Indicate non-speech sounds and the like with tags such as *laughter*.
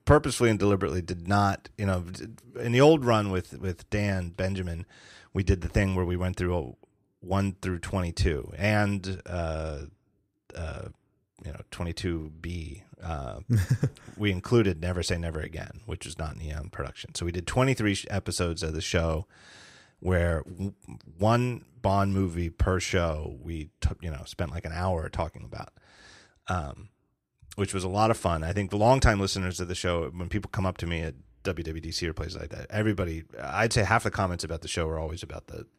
purposefully and deliberately did not you know in the old run with with dan benjamin we did the thing where we went through a one through twenty-two, and uh, uh, you know, twenty-two B. Uh, *laughs* we included "Never Say Never Again," which is not neon production. So we did twenty-three sh- episodes of the show, where w- one Bond movie per show. We t- you know spent like an hour talking about, um, which was a lot of fun. I think the longtime listeners of the show, when people come up to me at WWDC or places like that, everybody, I'd say half the comments about the show are always about the